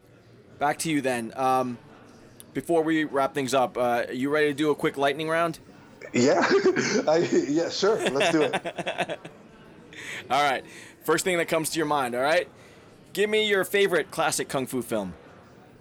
back to you then um before we wrap things up uh are you ready to do a quick lightning round yeah I, yeah sure let's do it All right, first thing that comes to your mind, all right? Give me your favorite classic Kung Fu film